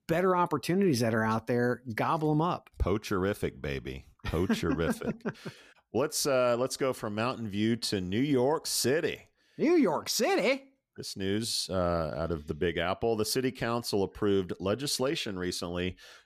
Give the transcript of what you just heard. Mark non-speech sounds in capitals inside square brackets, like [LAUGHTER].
better opportunities that are out there. Gobble them up. Poacherific, baby. Poacherific. [LAUGHS] let's, uh, let's go from Mountain View to New York City. New York City. This news uh, out of the Big Apple. The City Council approved legislation recently